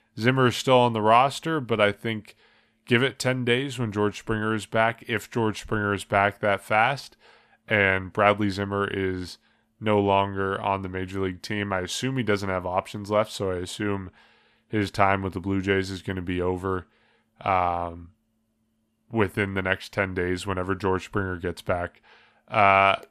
Zimmer is still on the roster, but I think give it 10 days when George Springer is back, if George Springer is back that fast, and Bradley Zimmer is no longer on the major league team. I assume he doesn't have options left, so I assume his time with the Blue Jays is going to be over. Um, Within the next 10 days, whenever George Springer gets back, uh,